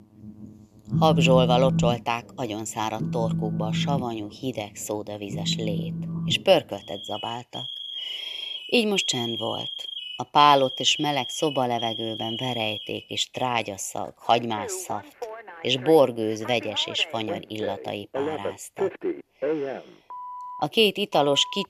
Habzsolva locsolták agyon száradt torkukba a savanyú hideg szódavizes lét, és pörköltet zabáltak. Így most csend volt, a pálott és meleg szoba levegőben verejték és trágyaszag, hagymás szaft, és borgőz, vegyes és fanyar illatai páráztak. A két italos